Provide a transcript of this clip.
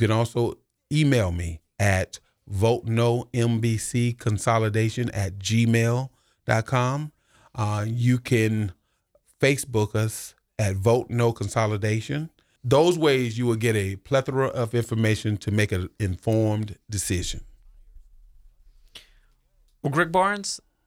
can also email me at vote no mbc consolidation at gmail.com. Uh, you can Facebook us at Vote No Consolidation. Those ways you will get a plethora of information to make an informed decision. Well, Greg Barnes,